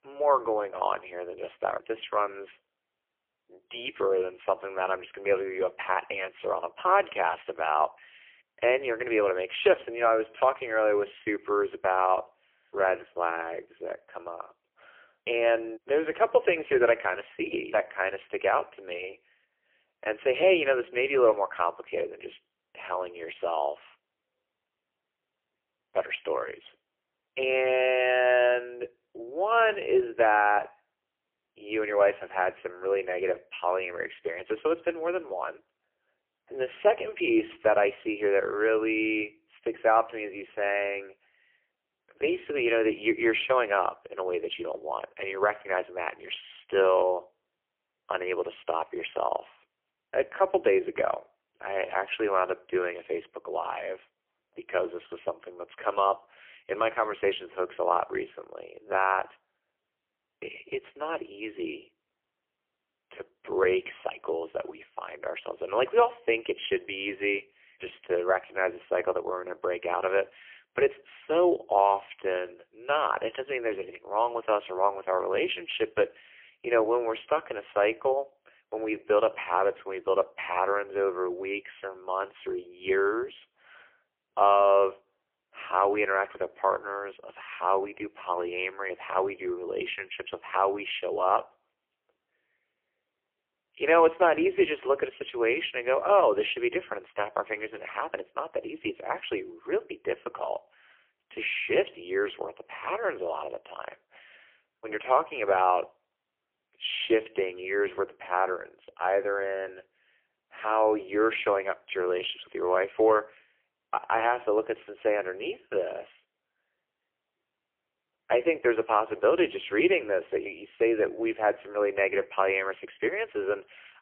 more going on here than just that. This runs deeper than something that I'm just going to be able to give you a pat answer on a podcast about and you're going to be able to make shifts and you know I was talking earlier with supers about red flags that come up. And there's a couple things here that I kind of see that kind of stick out to me. And say, hey, you know, this may be a little more complicated than just telling yourself better stories. And one is that you and your wife have had some really negative polyamory experiences. So it's been more than one. And the second piece that I see here that really sticks out to me is you saying basically, you know, that you're showing up in a way that you don't want and you're recognizing that and you're still unable to stop yourself. A couple days ago, I actually wound up doing a Facebook live because this was something that's come up in my conversations with folks a lot recently that it's not easy to break cycles that we find ourselves in. like we all think it should be easy just to recognize the cycle that we're going to break out of it. But it's so often not. It doesn't mean there's anything wrong with us or wrong with our relationship, but you know, when we're stuck in a cycle, when we build up habits, when we build up patterns over weeks or months or years of how we interact with our partners, of how we do polyamory, of how we do relationships, of how we show up, you know, it's not easy to just look at a situation and go, oh, this should be different and snap our fingers and it happened. It's not that easy. It's actually really difficult to shift years worth of patterns a lot of the time. When you're talking about, Shifting years worth of patterns, either in how you're showing up to your relationships with your wife, or I have to look at this and say underneath this, I think there's a possibility just reading this that you say that we've had some really negative polyamorous experiences. And